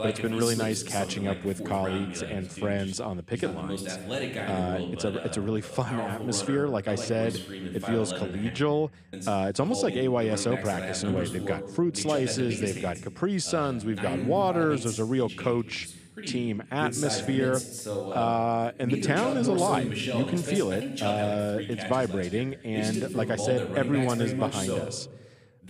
but it's been really nice catching up with colleagues and friends on the picket lines. Uh, it's a it's a really fun atmosphere. Like I said, it feels collegial. Uh, it's almost like AYSO practice in a way. They've got fruit slices. They've got Capri Suns. We've got waters. There's a real coach team atmosphere. Uh, and the town is alive. You can feel it. Uh, it's vibrating. And like I said, everyone is behind us.